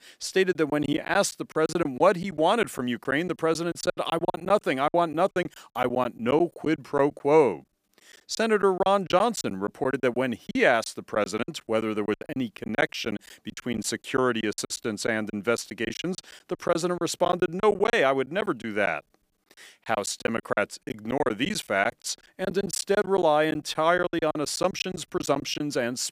stated that when he asked the President what he wanted from Ukraine, the President said, "I want nothing. I want nothing. I want no quid pro quo." Senator Ron Johnson reported that when he asked the President whether there was any connection between security assistance and investigations, the President responded, "No way, I would never do that." house democrats ignore these facts and instead rely entirely on assumptions presumptions and